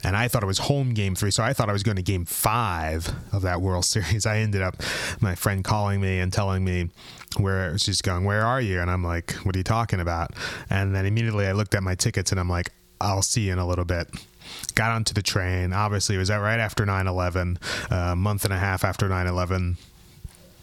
And I thought it was home game three. So I thought I was going to game five of that World Series. I ended up, my friend calling me and telling me where she's going, where are you? And I'm like, what are you talking about? And then immediately I looked at my tickets and I'm like, I'll see you in a little bit. Got onto the train. Obviously, it was right after 9 11, a month and a half after 9 11.